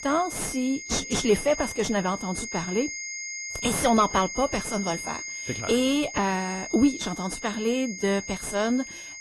temps, si je, je l'ai fait parce que je n'avais entendu parler... Et si on n'en parle pas, personne va le faire. C'est clair. Et euh, oui, j'ai entendu parler de personnes